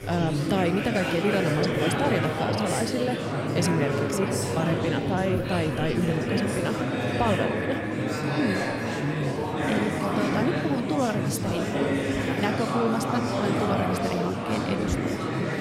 Äh, tai mitä kaikkea viranomaiset voisi tarjota kansalaisille esimerkiksi parempina tai, tai, tai yhdenmukaisempina palveluina? Hmm. Eli tota, nyt puhun tulorekisterin näkökulmasta. Olen tulorekisterihankkeen edustaja